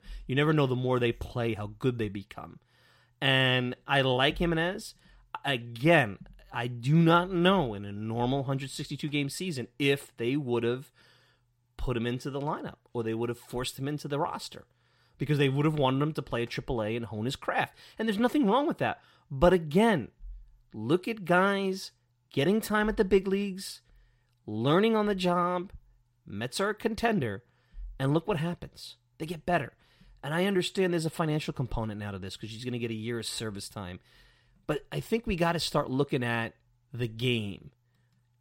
You never know the more they play, how good they become. And I like Jimenez. Again, I do not know in a normal 162 game season if they would have put him into the lineup or they would have forced him into the roster. Because they would have wanted him to play a AAA and hone his craft, and there's nothing wrong with that. But again, look at guys getting time at the big leagues, learning on the job. Mets are a contender, and look what happens—they get better. And I understand there's a financial component out of this because he's going to get a year of service time. But I think we got to start looking at the game